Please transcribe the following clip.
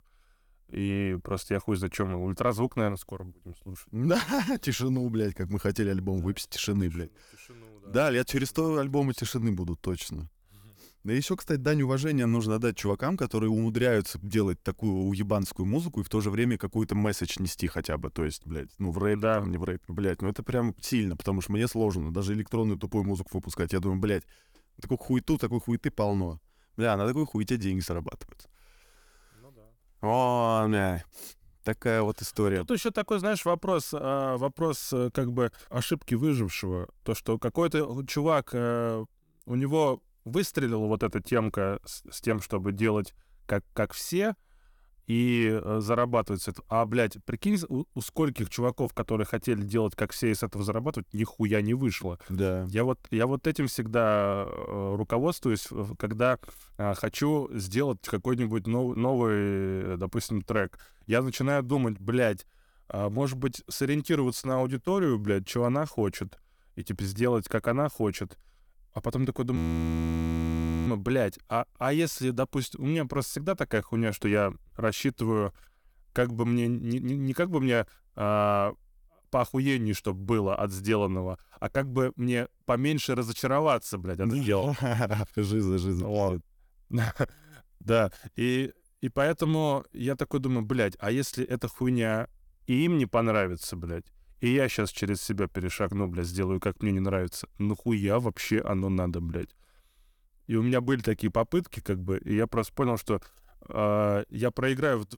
и просто я хуй зачем. мы ультразвук, наверное, скоро будем слушать. Да, тишину, блядь, как мы хотели альбом выписать, тишины, блядь. да. Да, лет через то альбомы тишины будут, точно. Да еще, кстати, дань уважения нужно дать чувакам, которые умудряются делать такую уебанскую музыку и в то же время какую-то месседж нести хотя бы. То есть, блядь, ну в рэпе, да, там, не в рэпе, блядь. Ну это прям сильно, потому что мне сложно даже электронную тупую музыку выпускать. Я думаю, блядь, такой хуйту, такой хуйты полно. Бля, на такой хуйте деньги зарабатывают. Ну да. О, бля. Такая вот история. Тут еще такой, знаешь, вопрос, вопрос как бы ошибки выжившего. То, что какой-то чувак, у него Выстрелила вот эта темка с, с тем, чтобы делать как, как все и зарабатывать с этого. А, блядь, прикинь, у, у скольких чуваков, которые хотели делать как все и с этого зарабатывать, нихуя не вышло. Да. Я вот, я вот этим всегда руководствуюсь, когда хочу сделать какой-нибудь новый, новый, допустим, трек. Я начинаю думать, блядь, может быть, сориентироваться на аудиторию, блядь, что она хочет и, типа, сделать, как она хочет, а потом такой думаю, блядь, а, а если, допустим... У меня просто всегда такая хуйня, что я рассчитываю, как бы мне... Не, не, не как бы мне а, по чтобы было от сделанного, а как бы мне поменьше разочароваться, блядь, она Жизнь, жизнь. О. Да, и, и поэтому я такой думаю, блядь, а если эта хуйня и им не понравится, блядь, и я сейчас через себя перешагну, блядь, сделаю, как мне не нравится, ну хуя вообще оно надо, блядь? И у меня были такие попытки, как бы, и я просто понял, что э, я проиграю,